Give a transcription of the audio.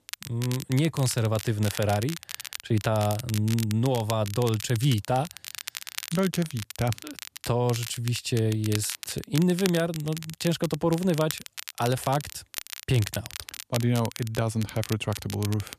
niekonserwatywne Ferrari, czyli ta nuova Dolce Vita. Dolce Vita. To rzeczywiście jest inny wymiar, no, ciężko to porównywać, ale fakt... Piękne auto. you know, it doesn't have retractable roof.